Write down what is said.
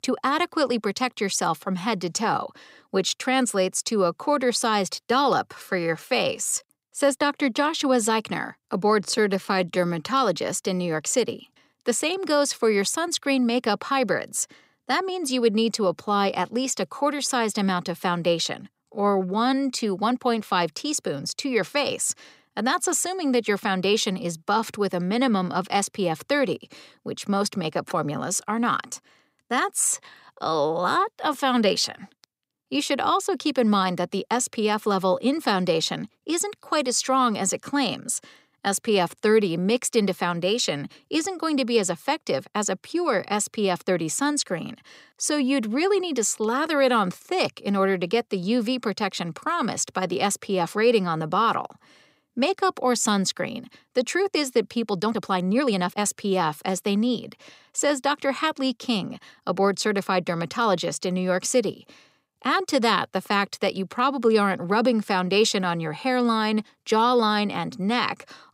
to adequately protect yourself from head to toe, which translates to a quarter sized dollop for your face, says Dr. Joshua Zeichner, a board certified dermatologist in New York City. The same goes for your sunscreen makeup hybrids. That means you would need to apply at least a quarter sized amount of foundation, or 1 to 1.5 teaspoons, to your face. And that's assuming that your foundation is buffed with a minimum of SPF 30, which most makeup formulas are not. That's a lot of foundation. You should also keep in mind that the SPF level in foundation isn't quite as strong as it claims. SPF 30 mixed into foundation isn't going to be as effective as a pure SPF 30 sunscreen, so you'd really need to slather it on thick in order to get the UV protection promised by the SPF rating on the bottle makeup or sunscreen. The truth is that people don't apply nearly enough SPF as they need, says Dr. Hadley King, a board-certified dermatologist in New York City. Add to that the fact that you probably aren't rubbing foundation on your hairline, jawline and neck,